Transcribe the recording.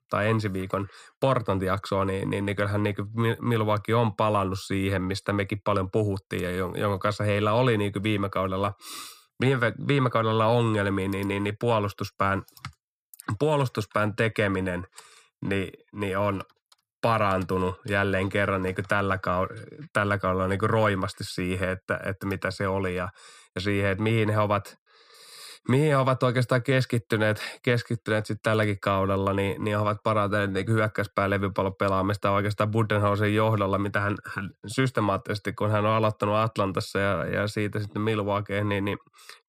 tai ensi viikon portant niin, niin, niin, kyllähän niin on palannut siihen, mistä mekin paljon puhuttiin ja jonka kanssa heillä oli niin viime kaudella Viime, viime kaudella ongelmia, niin, niin, niin, niin puolustuspään Puolustuspään tekeminen niin, niin on parantunut jälleen kerran niin kuin tällä kaudella niin kuin roimasti siihen, että, että mitä se oli ja, ja siihen, että mihin he ovat – mihin he ovat oikeastaan keskittyneet, keskittyneet sitten tälläkin kaudella, niin, niin, he ovat parantaneet niin hyökkäispää oikeastaan Buddenhausen johdolla, mitä hän, systemaattisesti, kun hän on aloittanut Atlantassa ja, ja siitä sitten Milwaukeeen, niin, niin,